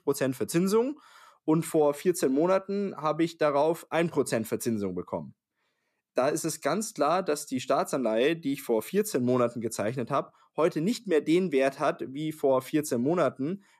Prozent Verzinsung und vor 14 Monaten habe ich darauf ein Prozent Verzinsung bekommen da ist es ganz klar, dass die Staatsanleihe, die ich vor 14 Monaten gezeichnet habe, heute nicht mehr den Wert hat, wie vor 14 Monaten,